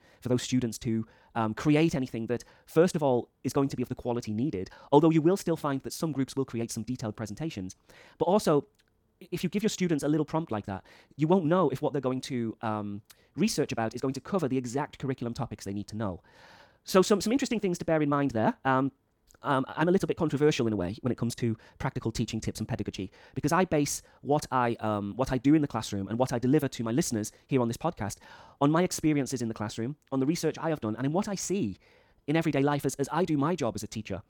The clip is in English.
for those students to um, create anything that, first of all, is going to be of the quality needed. Although you will still find that some groups will create some detailed presentations. But also, if you give your students a little prompt like that, you won't know if what they're going to. Um, Research about is going to cover the exact curriculum topics they need to know. So, some, some interesting things to bear in mind there. Um, um, I'm a little bit controversial in a way when it comes to practical teaching tips and pedagogy because I base what I, um, what I do in the classroom and what I deliver to my listeners here on this podcast on my experiences in the classroom, on the research I have done, and in what I see. In everyday life, as, as I do my job as a teacher.